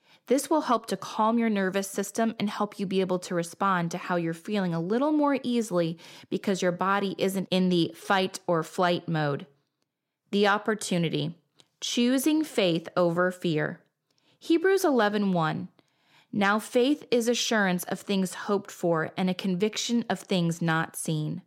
This will help to calm your nervous system and help you be able to respond to how you're feeling a little more easily because your body isn't in the fight or flight mode. The opportunity, choosing faith over fear. Hebrews 11:1. Now faith is assurance of things hoped for and a conviction of things not seen.